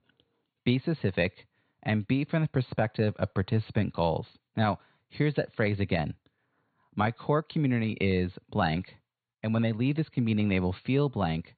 be specific. And be from the perspective of participant goals. Now, here's that phrase again. My core community is blank. And when they leave this convening, they will feel blank,